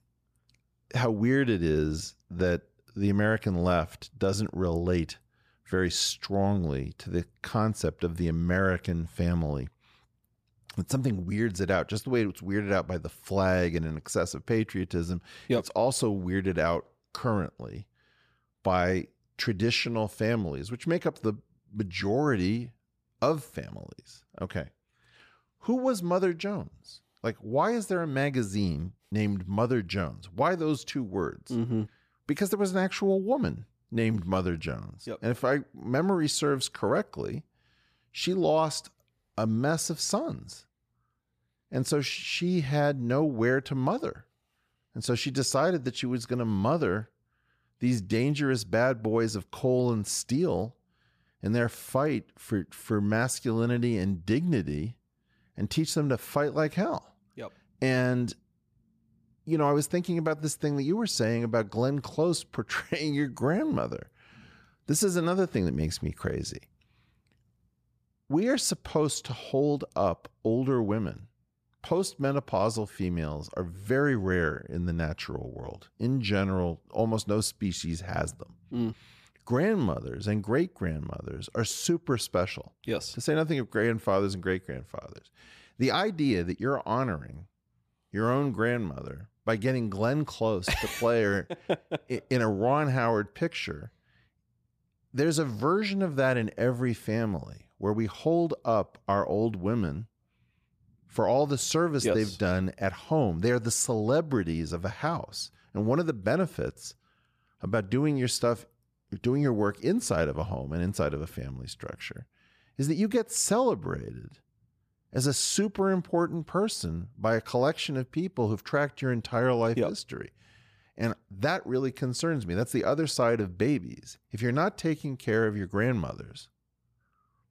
how weird it is that the american left doesn't relate very strongly to the concept of the American family. It's something weirds it out, just the way it's weirded out by the flag and an excessive patriotism. Yep. It's also weirded out currently by traditional families, which make up the majority of families. Okay, who was Mother Jones? Like, why is there a magazine named Mother Jones? Why those two words? Mm-hmm. Because there was an actual woman. Named Mother Jones. Yep. And if I memory serves correctly, she lost a mess of sons. And so she had nowhere to mother. And so she decided that she was gonna mother these dangerous bad boys of coal and steel in their fight for for masculinity and dignity and teach them to fight like hell. Yep. And you know, I was thinking about this thing that you were saying about Glenn Close portraying your grandmother. This is another thing that makes me crazy. We are supposed to hold up older women. Postmenopausal females are very rare in the natural world. In general, almost no species has them. Mm. Grandmothers and great grandmothers are super special. Yes. To say nothing of grandfathers and great grandfathers, the idea that you're honoring your own grandmother. By getting Glenn Close, the player in a Ron Howard picture. There's a version of that in every family where we hold up our old women for all the service yes. they've done at home. They're the celebrities of a house. And one of the benefits about doing your stuff, doing your work inside of a home and inside of a family structure is that you get celebrated as a super important person by a collection of people who have tracked your entire life yep. history and that really concerns me that's the other side of babies if you're not taking care of your grandmothers